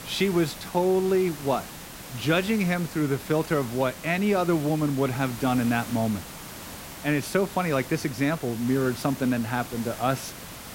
she was totally what? Judging him through the filter of what any other woman would have done in that moment. And it's so funny like this example mirrored something that happened to us